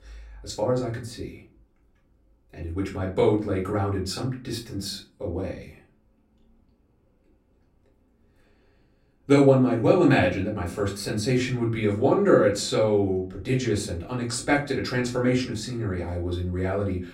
as far as I could see, and in which my boat lay grounded some distance away. Though one might well imagine that my first sensation would be of wonder at so prodigious and unexpected a transformation of scenery, I was in reality